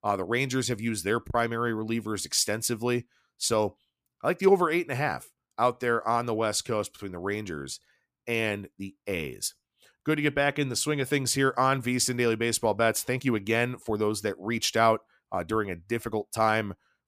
Uh, the rangers have used their primary relievers extensively so i like the over eight and a half out there on the west coast between the rangers and the a's good to get back in the swing of things here on and daily baseball bets thank you again for those that reached out uh, during a difficult time